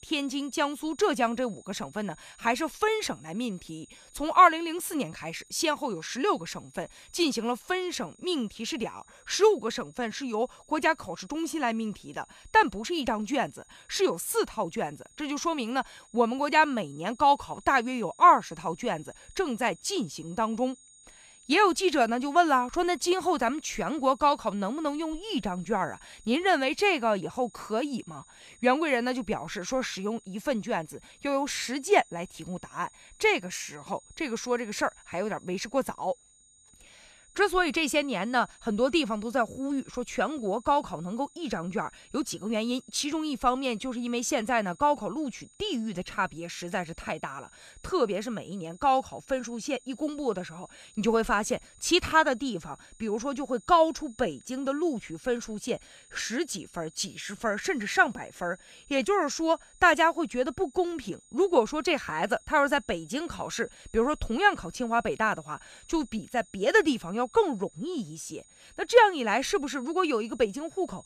天津、江苏、浙江这五个省份呢，还是分省来命题。从二零零四年开始，先后有十六个省份进行了分省命题试点，十五个省份是由国家考试中心来命题的，但不是一张卷。卷子是有四套卷子，这就说明呢，我们国家每年高考大约有二十套卷子正在进行当中。也有记者呢就问了，说那今后咱们全国高考能不能用一张卷啊？您认为这个以后可以吗？袁贵仁呢就表示说，使用一份卷子要由实践来提供答案。这个时候，这个说这个事儿还有点为时过早。之所以这些年呢，很多地方都在呼吁说全国高考能够一张卷，有几个原因，其中一方面就是因为现在呢，高考录取地域的差别实在是太大了，特别是每一年高考分数线一公布的时候，你就会发现其他的地方，比如说就会高出北京的录取分数线十几分、几十分，甚至上百分。也就是说，大家会觉得不公平。如果说这孩子他要是在北京考试，比如说同样考清华北大的话，就比在别的地方。要更容易一些。那这样一来，是不是如果有一个北京户口